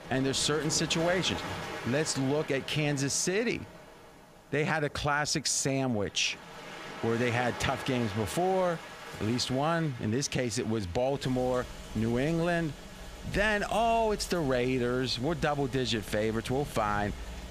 and there's certain situations. let's look at kansas city. they had a classic sandwich where they had tough games before, at least one. in this case, it was baltimore, new england. Then, oh, it's the Raiders. We're double digit favorites. we will fine.